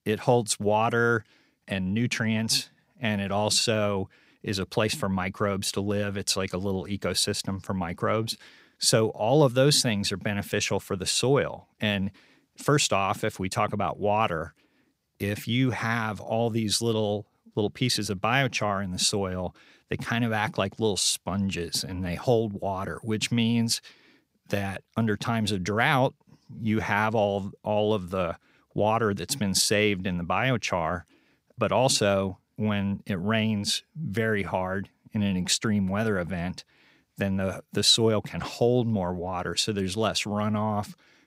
it holds water and nutrients and it also is a place for microbes to live it's like a little ecosystem for microbes so all of those things are beneficial for the soil and first off if we talk about water if you have all these little little pieces of biochar in the soil they kind of act like little sponges and they hold water which means that under times of drought you have all, all of the water that's been saved in the biochar but also, when it rains very hard in an extreme weather event, then the, the soil can hold more water. So there's less runoff